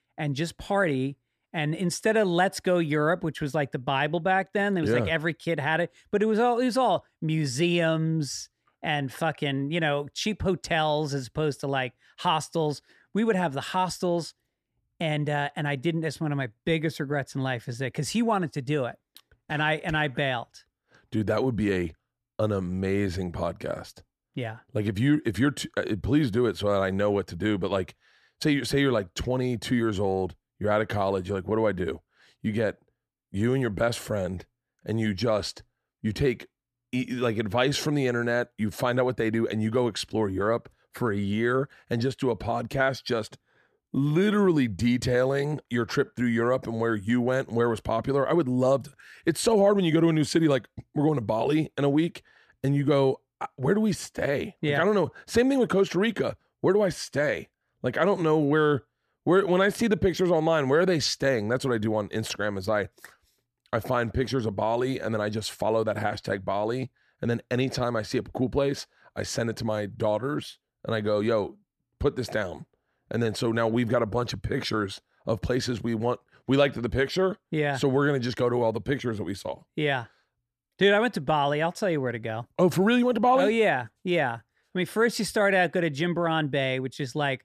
and just party. And instead of Let's Go Europe, which was like the Bible back then, it was yeah. like every kid had it, but it was all it was all museums and fucking you know cheap hotels as opposed to like hostels we would have the hostels and uh and i didn't That's one of my biggest regrets in life is that because he wanted to do it and i and i bailed dude that would be a an amazing podcast yeah like if you if you're t- please do it so that i know what to do but like say you say you're like 22 years old you're out of college you're like what do i do you get you and your best friend and you just you take like advice from the internet, you find out what they do, and you go explore Europe for a year and just do a podcast, just literally detailing your trip through Europe and where you went, and where it was popular. I would love. To. It's so hard when you go to a new city. Like we're going to Bali in a week, and you go, where do we stay? Yeah, like, I don't know. Same thing with Costa Rica. Where do I stay? Like I don't know where. Where when I see the pictures online, where are they staying? That's what I do on Instagram as I. I find pictures of Bali and then I just follow that hashtag Bali. And then anytime I see a cool place, I send it to my daughters and I go, yo, put this down. And then so now we've got a bunch of pictures of places we want. We liked the picture. Yeah. So we're going to just go to all the pictures that we saw. Yeah. Dude, I went to Bali. I'll tell you where to go. Oh, for real? You went to Bali? Oh, yeah. Yeah. I mean, first you start out, go to Jim Bay, which is like,